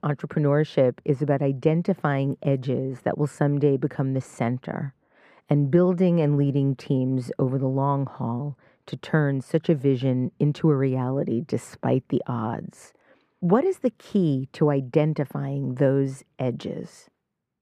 entrepreneurship is about identifying edges that will someday become the center, and building and leading teams over the long haul to turn such a vision into a reality despite the odds. What is the key to identifying those edges?